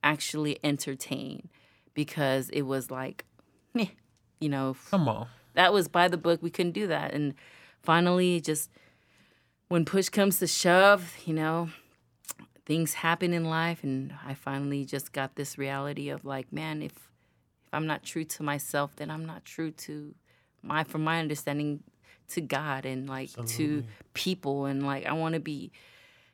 actually entertain because it was like, you know, come on, that was by the book. We couldn't do that, and finally, just when push comes to shove, you know things happen in life and i finally just got this reality of like man if, if i'm not true to myself then i'm not true to my from my understanding to god and like so to me. people and like i want to be